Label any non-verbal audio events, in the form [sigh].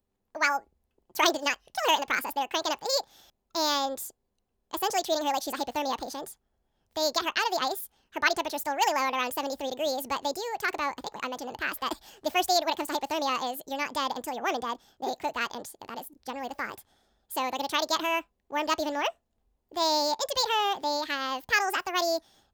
while trying to not kill her in the process. They're cranking up the heat and essentially treating her like she's a hypothermia patient. They get her out of the ice. Her body temperature is still really low at around 73 degrees, but they do talk about, I think I mentioned in the past, that the first aid when it comes to hypothermia is you're not dead until you're warm and dead. They [laughs] quote that, and that is generally the thought. So they're going to try to get her warmed up even more. They intubate her. They have paddles at the ready.